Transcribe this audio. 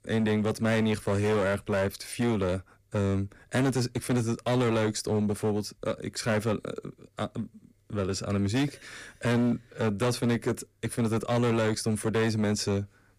één ding wat mij in ieder geval heel erg blijft fuelen. Um, en het is, ik vind het het allerleukst om bijvoorbeeld. Uh, ik schrijf wel, uh, uh, wel eens aan de muziek. En uh, dat vind ik, het, ik vind het het allerleukst om voor deze mensen